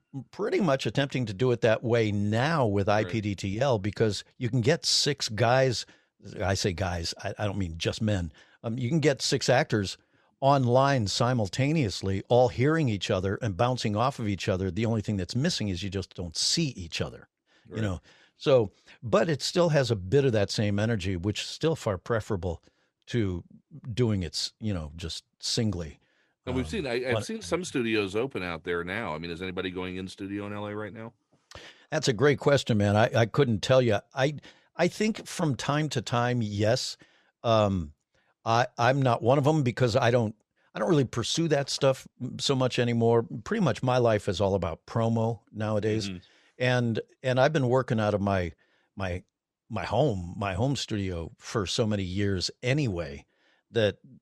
pretty much attempting to do it that way now with right. IPDTL because you can get six guys. I say guys. I, I don't mean just men. Um, you can get six actors online simultaneously, all hearing each other and bouncing off of each other. The only thing that's missing is you just don't see each other, right. you know. So, but it still has a bit of that same energy, which is still far preferable to doing it, you know, just singly. And we've seen, um, I, I've seen some studios open out there now. I mean, is anybody going in studio in LA right now? That's a great question, man. I, I couldn't tell you. I, I think from time to time, yes. Um, I, I'm not one of them because I don't, I don't really pursue that stuff so much anymore. Pretty much my life is all about promo nowadays. Mm-hmm. And, and I've been working out of my, my, my home, my home studio for so many years anyway, that,